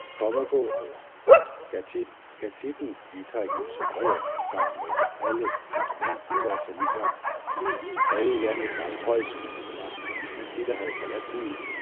kom og gå over. Gatitten gati Itai gik så over og sammen med alle sine mænd og deres familier, alle i landet græd højt, mens de, var, mens de der havde forladt byen,